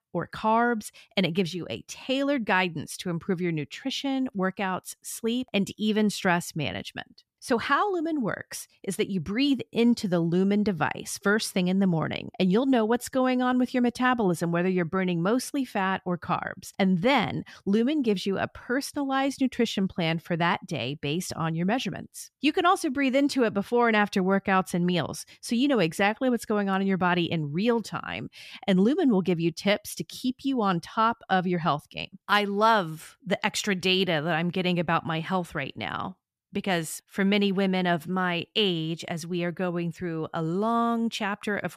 or carbs, and it gives you a tailored guidance to improve your nutrition, workouts, sleep, and even stress management. So, how Lumen works is that you breathe into the Lumen device first thing in the morning, and you'll know what's going on with your metabolism, whether you're burning mostly fat or carbs. And then Lumen gives you a personalized nutrition plan for that day based on your measurements. You can also breathe into it before and after workouts and meals. So, you know exactly what's going on in your body in real time, and Lumen will give you tips to keep you on top of your health game. I love the extra data that I'm getting about my health right now. Because for many women of my age, as we are going through a long chapter of